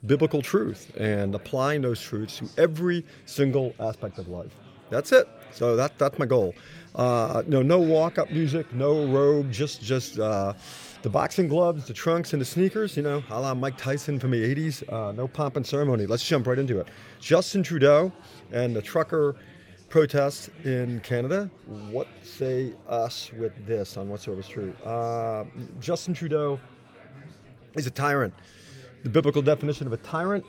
biblical truth and applying those truths to every single aspect of life. That's it. So that, thats my goal. Uh, no, no walk-up music, no robe, just, just uh, the boxing gloves, the trunks, and the sneakers. You know, la Mike Tyson from the '80s. Uh, no pomp and ceremony. Let's jump right into it. Justin Trudeau and the trucker protest in Canada. What say us with this? On whatsoever is true, uh, Justin Trudeau he's a tyrant the biblical definition of a tyrant